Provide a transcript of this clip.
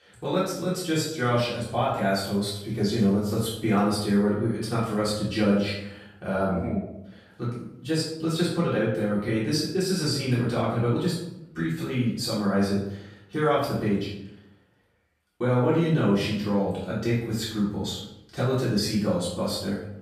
well let's let's just josh as podcast hosts because you know let's let's be honest here what it's not for us to judge um, mm-hmm. let just let's just put it out there okay this this is a scene that we're talking about we'll just briefly summarize it here off the page well what do you know she drawled a dick with scruples tell it to the seagulls buster.